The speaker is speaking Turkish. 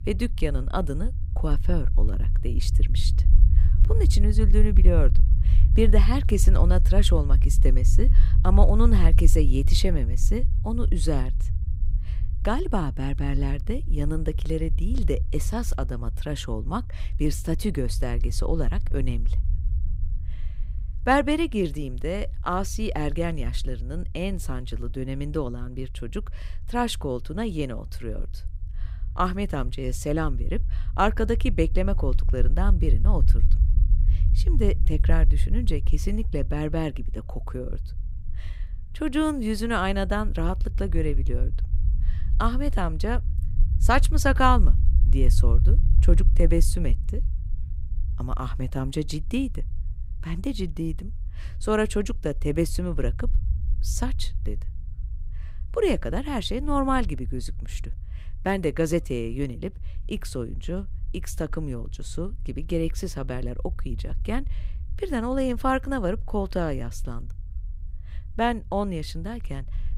ve dükkanın adını kuaför olarak değiştirmişti. Bunun için üzüldüğünü biliyordum. Bir de herkesin ona tıraş olmak istemesi ama onun herkese yetişememesi onu üzerdi. Galiba berberlerde yanındakilere değil de esas adama tıraş olmak bir statü göstergesi olarak önemli. Berbere girdiğimde asi ergen yaşlarının en sancılı döneminde olan bir çocuk tıraş koltuğuna yeni oturuyordu. Ahmet amcaya selam verip arkadaki bekleme koltuklarından birine oturdum. Şimdi tekrar düşününce kesinlikle berber gibi de kokuyordu. Çocuğun yüzünü aynadan rahatlıkla görebiliyordum. Ahmet amca "Saç mı sakal mı?" diye sordu. Çocuk tebessüm etti. Ama Ahmet amca ciddiydi. Ben de ciddiydim. Sonra çocuk da tebessümü bırakıp "Saç." dedi. Buraya kadar her şey normal gibi gözükmüştü. Ben de gazeteye yönelip X oyuncu, X takım yolcusu gibi gereksiz haberler okuyacakken birden olayın farkına varıp koltuğa yaslandım. Ben 10 yaşındayken